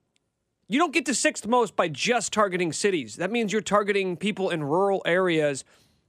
You don't get to sixth most by just targeting cities. That means you're targeting people in rural areas,